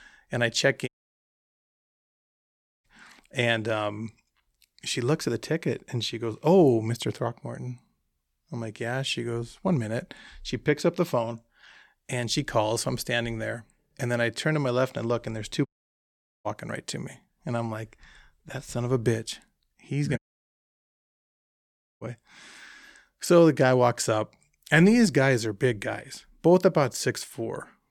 And I check desk. And um, she looks at the ticket, and she goes, "Oh, Mister Throckmorton." I'm like, "Yeah." She goes, "One minute." She picks up the phone. And she calls, so I'm standing there. And then I turn to my left and I look, and there's two walking right to me. And I'm like, that son of a bitch, he's Great. gonna Zimbabwe. So the guy walks up, and these guys are big guys, both about six four.